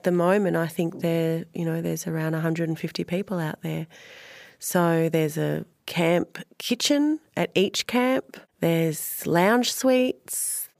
the moment, I think you know there's around 150 people out there. So there's a camp kitchen at each camp. There's lounge suites.